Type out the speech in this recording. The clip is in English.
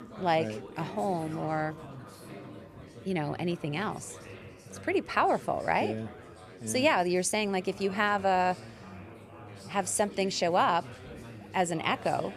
Like right. a home or, you know, anything else. It's pretty powerful, right? Yeah. So, yeah, you're saying like if you have, a, have something show up as an echo,